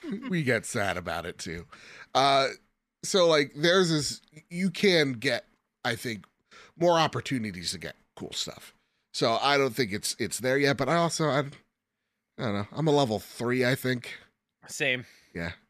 we get sad about it too. Uh so like there's this, You can get. I think more opportunities to get cool stuff. So I don't think it's it's there yet. But I also I'm, I don't know. I'm a level three. I think. Same. Yeah,